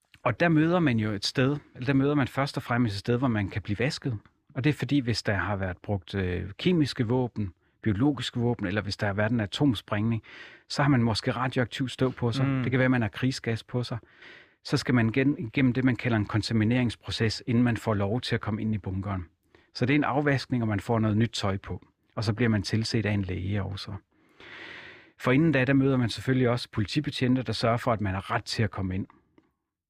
og der møder man jo et sted, eller der møder man først og fremmest et sted, hvor man kan blive vasket. Og det er fordi, hvis der har været brugt øh, kemiske våben, biologiske våben, eller hvis der er været en atomsprængning, så har man måske radioaktiv støv på sig. Mm. Det kan være, at man har krigsgas på sig. Så skal man gennem det, man kalder en kontamineringsproces, inden man får lov til at komme ind i bunkeren. Så det er en afvaskning, og man får noget nyt tøj på. Og så bliver man tilset af en læge også. For inden da, der møder man selvfølgelig også politibetjente, der sørger for, at man har ret til at komme ind.